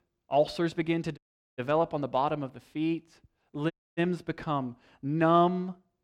ulcers begin to develop on the bottom of the feet Limbs become numb